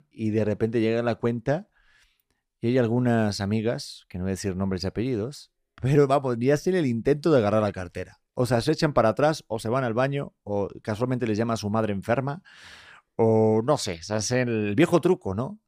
y de repente llega la cuenta y hay algunas amigas, que no voy a decir nombres y apellidos, pero vamos, ya tiene el intento de agarrar la cartera. O sea, se echan para atrás o se van al baño o casualmente les llama a su madre enferma o no sé, es el viejo truco, ¿no?